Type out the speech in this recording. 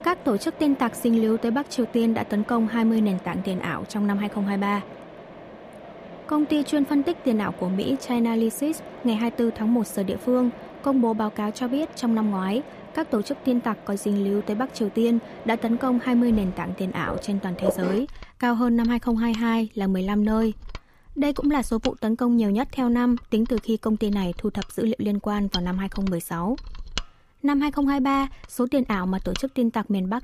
Các tổ chức tin tạc sinh lưu tới Bắc Triều Tiên đã tấn công 20 nền tảng tiền ảo trong năm 2023. Công ty chuyên phân tích tiền ảo của Mỹ China Lisis, ngày 24 tháng 1 giờ địa phương công bố báo cáo cho biết trong năm ngoái, các tổ chức tiên tặc có dính líu tới Bắc Triều Tiên đã tấn công 20 nền tảng tiền ảo trên toàn thế giới, cao hơn năm 2022 là 15 nơi. Đây cũng là số vụ tấn công nhiều nhất theo năm tính từ khi công ty này thu thập dữ liệu liên quan vào năm 2016. Năm 2023, số tiền ảo mà tổ chức tin tặc miền Bắc